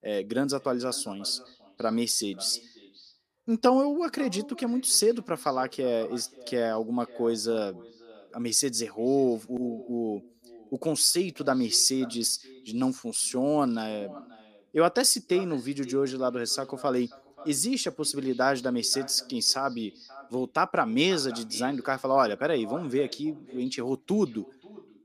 é, grandes atualizações para a Mercedes. Então eu acredito que é muito cedo para falar que é que é alguma coisa a Mercedes errou, o o, o conceito da Mercedes de não funciona. É, eu até citei no vídeo de hoje lá do ressaca. Eu falei, existe a possibilidade da Mercedes, quem sabe, voltar para a mesa de design do carro? E falar, olha, pera aí, vamos ver aqui. A gente errou tudo.